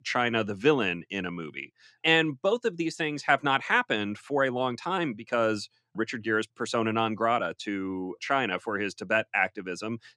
China the villain in a movie. And both of these things have not happened for a long time because Richard Gere's persona non grata to China for his Tibet activism,